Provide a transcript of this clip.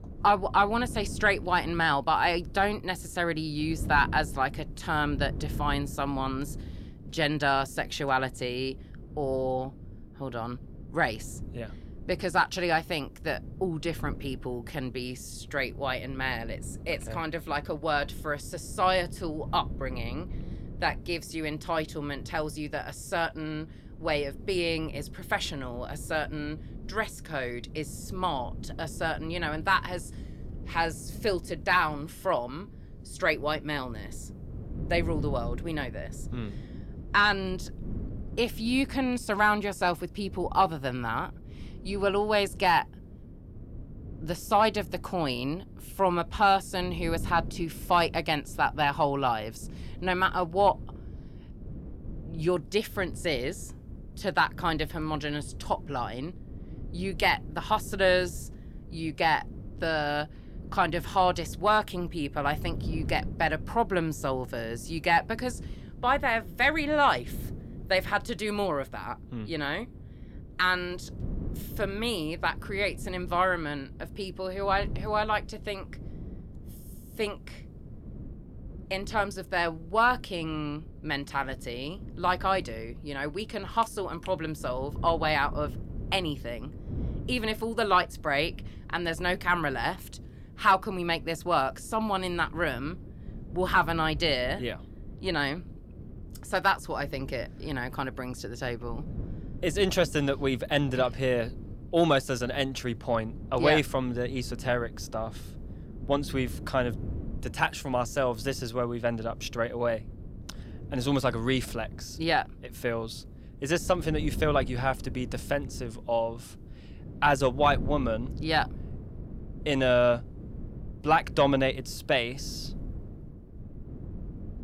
I, w- I want to say straight, white and male, but I don't necessarily use that as like a term that defines someone's gender sexuality or hold on race, yeah, because actually, I think that all different people can be straight, white, and male it's it's okay. kind of like a word for a societal upbringing that gives you entitlement, tells you that a certain way of being is professional, a certain dress code is smart, a certain you know, and that has has filtered down from straight white maleness. They rule the world, we know this. Mm. And if you can surround yourself with people other than that, you will always get the side of the coin from a person who has had to fight against that their whole lives, no matter what your difference is to that kind of homogenous top line, you get the hustlers, you get the kind of hardest working people, i think you get better problem solvers, you get because by their very life, they've had to do more of that, hmm. you know. and for me, that creates an environment of people who I, who I like to think think in terms of their working mentality, like i do. you know, we can hustle and problem solve our way out of anything. Even if all the lights break and there's no camera left, how can we make this work? Someone in that room will have an idea. Yeah. You know? So that's what I think it, you know, kind of brings to the table. It's interesting that we've ended up here almost as an entry point away yeah. from the esoteric stuff. Once we've kind of detached from ourselves, this is where we've ended up straight away. And it's almost like a reflex. Yeah. It feels. Is this something that you feel like you have to be defensive of? As a white woman yeah. in a black dominated space,